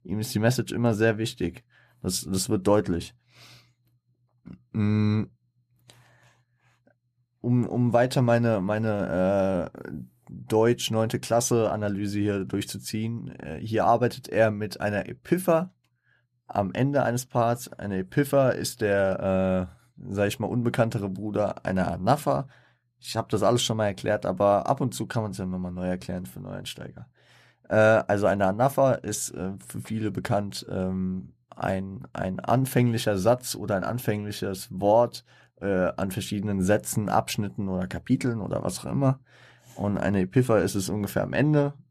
ihm ist die Message immer sehr wichtig, das das wird deutlich um um weiter meine meine äh, Deutsch neunte Klasse Analyse hier durchzuziehen. Hier arbeitet er mit einer Epipher Am Ende eines Parts eine Epipher ist der, äh, sage ich mal, unbekanntere Bruder einer Anapha. Ich habe das alles schon mal erklärt, aber ab und zu kann man es ja noch mal neu erklären für Neuensteiger. Äh, also eine Anapha ist äh, für viele bekannt ähm, ein ein anfänglicher Satz oder ein anfängliches Wort äh, an verschiedenen Sätzen, Abschnitten oder Kapiteln oder was auch immer und eine Epifa ist es ungefähr am Ende